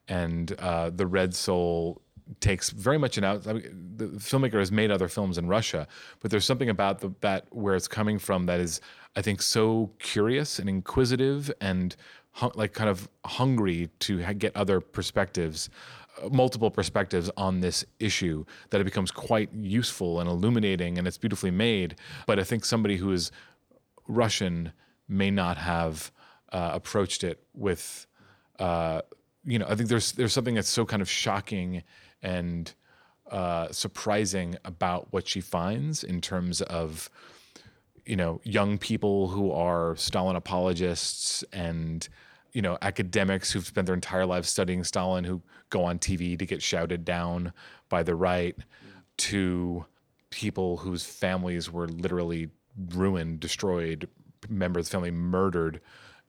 And uh, The Red Soul takes very much an out. I mean, the filmmaker has made other films in Russia, but there's something about the, that where it's coming from that is, I think, so curious and inquisitive and hu- like kind of hungry to ha- get other perspectives multiple perspectives on this issue that it becomes quite useful and illuminating and it's beautifully made but i think somebody who is russian may not have uh, approached it with uh, you know i think there's there's something that's so kind of shocking and uh, surprising about what she finds in terms of you know young people who are stalin apologists and you know, academics who've spent their entire lives studying Stalin who go on TV to get shouted down by the right, to people whose families were literally ruined, destroyed, members of the family murdered